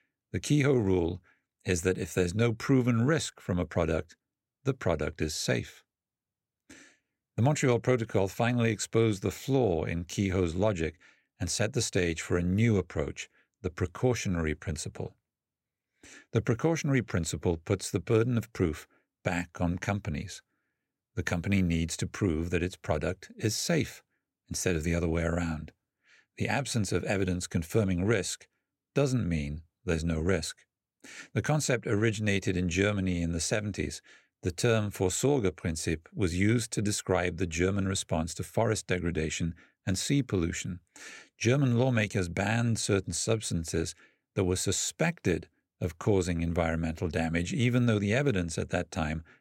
The Kehoe rule is that if there's no proven risk from a product, the product is safe. The Montreal Protocol finally exposed the flaw in Kehoe's logic and set the stage for a new approach the precautionary principle. The precautionary principle puts the burden of proof. Back on companies. The company needs to prove that its product is safe instead of the other way around. The absence of evidence confirming risk doesn't mean there's no risk. The concept originated in Germany in the 70s. The term Vorsorgeprinzip was used to describe the German response to forest degradation and sea pollution. German lawmakers banned certain substances that were suspected. Of causing environmental damage, even though the evidence at that time